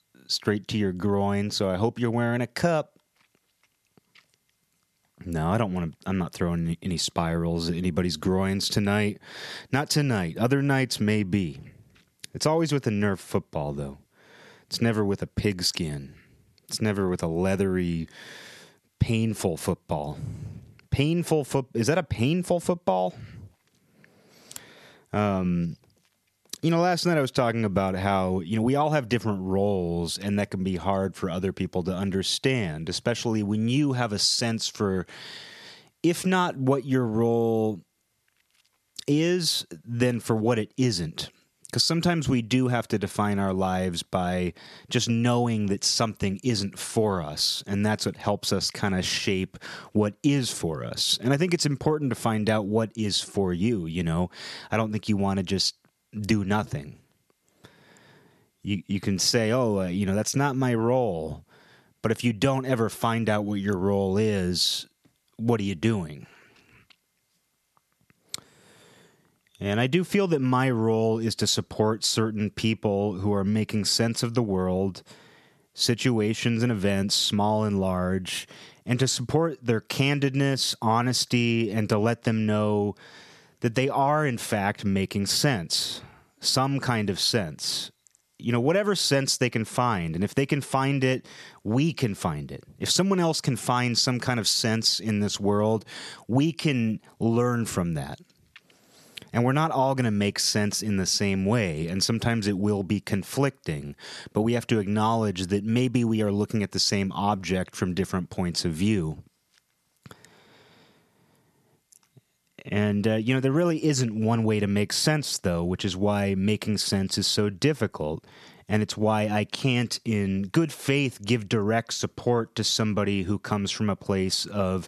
straight to your groin, so I hope you're wearing a cup. No, I don't want to, I'm not throwing any spirals at anybody's groins tonight. Not tonight. Other nights maybe be. It's always with a Nerf football, though. It's never with a pigskin it's never with a leathery painful football painful foot is that a painful football um you know last night i was talking about how you know we all have different roles and that can be hard for other people to understand especially when you have a sense for if not what your role is then for what it isn't because sometimes we do have to define our lives by just knowing that something isn't for us. And that's what helps us kind of shape what is for us. And I think it's important to find out what is for you. You know, I don't think you want to just do nothing. You, you can say, oh, uh, you know, that's not my role. But if you don't ever find out what your role is, what are you doing? And I do feel that my role is to support certain people who are making sense of the world, situations and events, small and large, and to support their candidness, honesty, and to let them know that they are, in fact, making sense, some kind of sense. You know, whatever sense they can find. And if they can find it, we can find it. If someone else can find some kind of sense in this world, we can learn from that. And we're not all going to make sense in the same way. And sometimes it will be conflicting. But we have to acknowledge that maybe we are looking at the same object from different points of view. And, uh, you know, there really isn't one way to make sense, though, which is why making sense is so difficult. And it's why I can't, in good faith, give direct support to somebody who comes from a place of